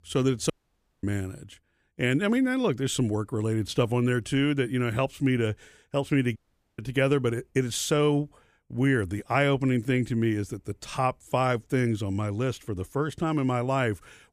so that it's something can manage and I mean, I look, there's some work-related stuff on there too that you know helps me to helps me to it together. But it, it is so weird. The eye-opening thing to me is that the top five things on my list, for the first time in my life,